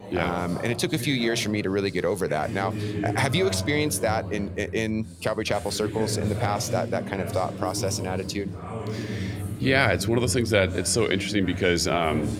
um, and it took a few years for me to really get over that now have you experienced that in in Calvary Chapel circles in the past that that kind of thought process and attitude yeah it's one of those things that it's so interesting because um